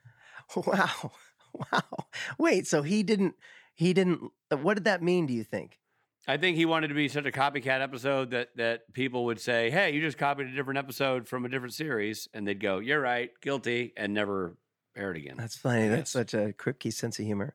Wow. Wow. Wait, so he didn't he didn't what did that mean, do you think? I think he wanted to be such a copycat episode that that people would say, Hey, you just copied a different episode from a different series. And they'd go, You're right, guilty, and never air it again. That's funny. Yes. That's such a cripky sense of humor.